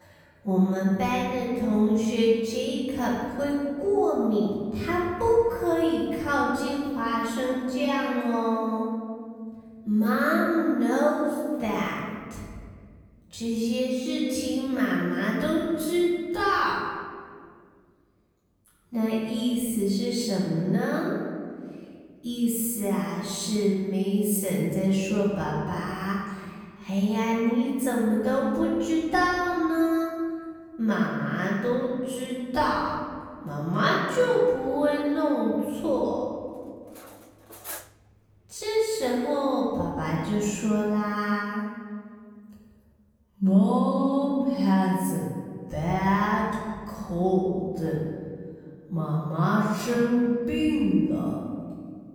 ，我们班的同学 Jacob 会过敏，他不可以靠近花生酱哦。”Mom knows that 这些事情妈妈都知道，那意思是什么呢？意思啊，是 Mason 在说爸爸。哎呀，你怎么都不知道呢？妈妈都知道，妈妈就不会弄错。这时候爸爸就说啦：“Mom has a bad cold。妈妈生病了